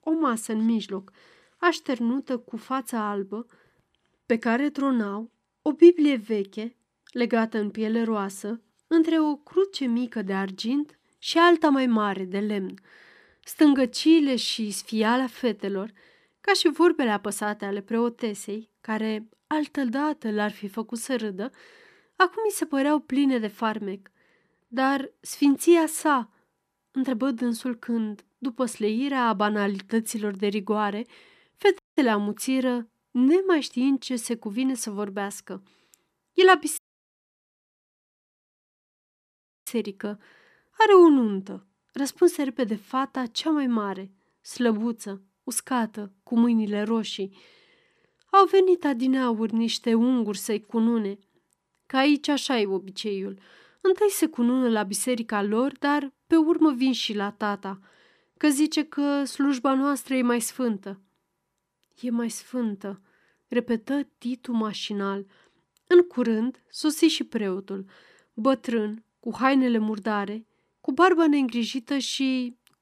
o masă în mijloc, așternută cu fața albă, pe care tronau o biblie veche, legată în piele roasă, între o cruce mică de argint și alta mai mare de lemn. Stângăciile și sfiala fetelor, ca și vorbele apăsate ale preotesei, care altădată l-ar fi făcut să râdă, acum îi se păreau pline de farmec. Dar sfinția sa, întrebă dânsul când, după sleirea a banalităților de rigoare, fetele amuțiră, nemai știind ce se cuvine să vorbească. E la biserică, are o nuntă, răspunse repede fata cea mai mare, slăbuță, uscată, cu mâinile roșii. Au venit adineauri niște unguri să-i cunune, ca aici așa e obiceiul. Întâi se cunună la biserica lor, dar pe urmă vin și la tata, că zice că slujba noastră e mai sfântă. E mai sfântă, repetă titul mașinal. În curând, sosi și preotul, bătrân, cu hainele murdare, cu barbă neîngrijită și